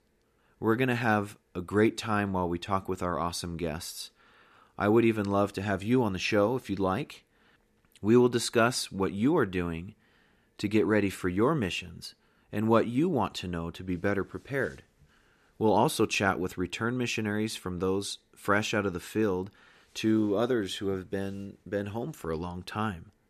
We're going to have a great time while we talk with our awesome guests. I would even love to have you on the show if you'd like. We will discuss what you are doing to get ready for your missions and what you want to know to be better prepared. We'll also chat with return missionaries from those fresh out of the field to others who have been, been home for a long time.